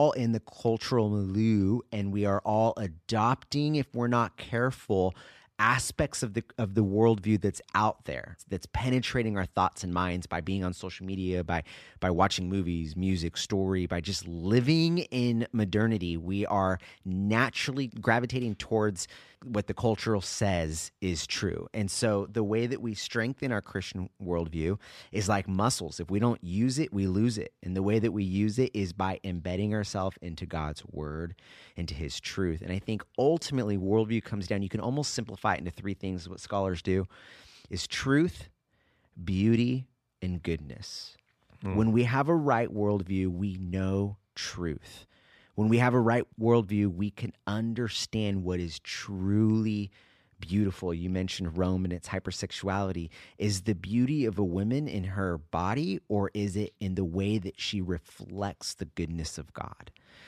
in the cultural milieu and we are all adopting if we're not careful aspects of the of the worldview that's out there that's penetrating our thoughts and minds by being on social media by by watching movies music story by just living in modernity we are naturally gravitating towards what the cultural says is true and so the way that we strengthen our Christian worldview is like muscles if we don't use it we lose it and the way that we use it is by embedding ourselves into God's word into his truth and I think ultimately worldview comes down you can almost simplify Into three things what scholars do is truth, beauty, and goodness. Hmm. When we have a right worldview, we know truth. When we have a right worldview, we can understand what is truly. Beautiful. You mentioned Rome and its hypersexuality. Is the beauty of a woman in her body, or is it in the way that she reflects the goodness of God?